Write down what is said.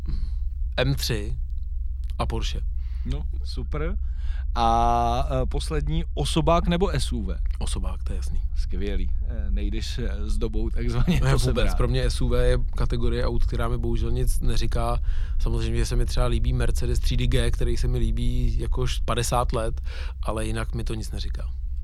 M3 a Porsche. No, super. A poslední, osobák nebo SUV? Osobák, to je jasný. Skvělý. E, nejdeš s dobou takzvaně. vůbec. Se pro mě SUV je kategorie aut, která mi bohužel nic neříká. Samozřejmě, že se mi třeba líbí Mercedes 3G, který se mi líbí jakož 50 let, ale jinak mi to nic neříká.